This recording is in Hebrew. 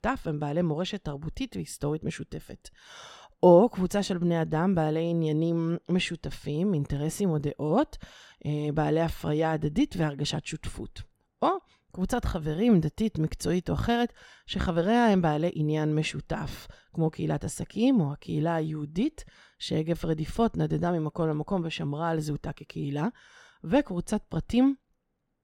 הם בעלי מורשת תרבותית והיסטורית משותפת. או קבוצה של בני אדם בעלי עניינים משותפים, אינטרסים או דעות, בעלי הפריה הדדית והרגשת שותפות. או קבוצת חברים, דתית, מקצועית או אחרת, שחבריה הם בעלי עניין משותף, כמו קהילת עסקים או הקהילה היהודית, שעיגף רדיפות נדדה ממקום למקום ושמרה על זהותה כקהילה, וקבוצת פרטים,